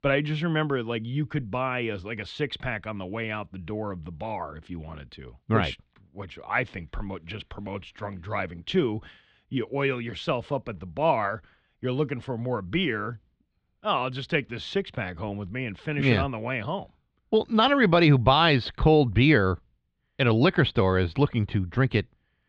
But I just remember, like, you could buy, a, like, a six-pack on the way out the door of the bar if you wanted to. Which, right. Which I think promote, just promotes drunk driving, too. You oil yourself up at the bar. You're looking for more beer. Oh, I'll just take this six-pack home with me and finish yeah. it on the way home. Well, not everybody who buys cold beer in a liquor store is looking to drink it